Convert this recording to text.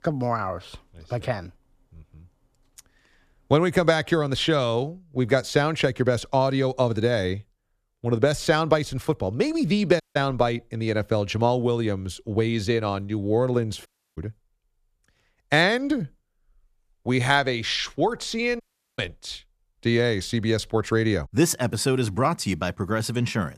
couple more hours I if i can mm-hmm. when we come back here on the show we've got soundcheck your best audio of the day one of the best sound bites in football maybe the best sound bite in the nfl jamal williams weighs in on new orleans food and we have a Schwartzian moment DA, CBS Sports Radio. This episode is brought to you by Progressive